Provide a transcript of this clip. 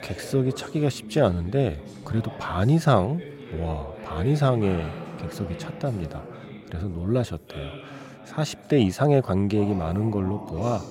객석이 차기가 쉽지 않은데 그래도 반 이상, 와, 반 이상의 객석이 찼답니다. 그래서 놀라셨대요. (40대) 이상의 관객이 많은 걸로 보아